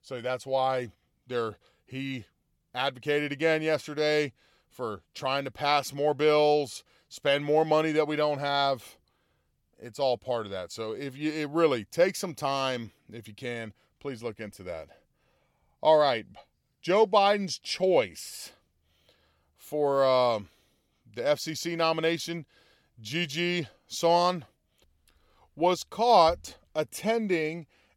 So that's why. There, he advocated again yesterday for trying to pass more bills, spend more money that we don't have. It's all part of that. So, if you it really take some time, if you can, please look into that. All right, Joe Biden's choice for uh, the FCC nomination, Gigi Son, was caught attending